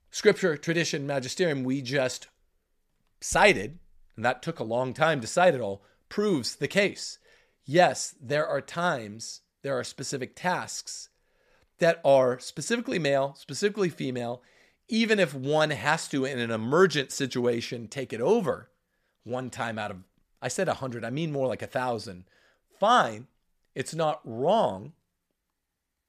scripture, tradition, magisterium we just cited, and that took a long time to cite it all, proves the case. Yes, there are times, there are specific tasks that are specifically male, specifically female, even if one has to, in an emergent situation, take it over one time out of, I said a hundred, I mean more like a thousand. Fine, it's not wrong,